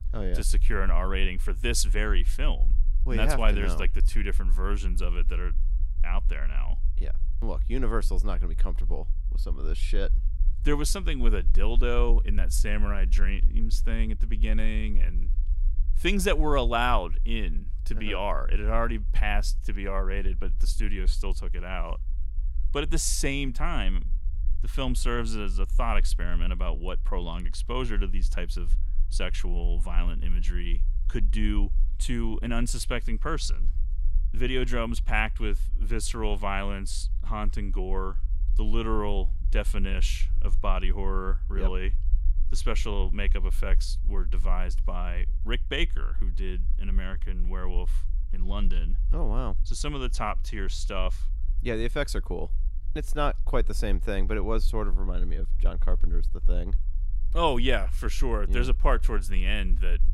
oh, yeah. to secure an R rating for this very film. Well, and that's why there's know. like the two different versions of it that are out there now. Yeah. Look, Universal's not gonna be comfortable with some of this shit. There was something with a dildo in that samurai dreams thing at the beginning and things that were allowed in to yeah. be R. It had already passed to be R rated, but the studio still took it out. But at the same time, the film serves as a thought experiment about what prolonged exposure to these types of sexual violent imagery could do. To an unsuspecting person. Video drums packed with visceral violence, haunting gore, the literal definition of body horror, really. Yep. The special makeup effects were devised by Rick Baker, who did An American Werewolf in London. Oh, wow. So, some of the top tier stuff. Yeah, the effects are cool. It's not quite the same thing, but it was sort of reminding me of John Carpenter's The Thing. Oh, yeah, for sure. Yeah. There's a part towards the end that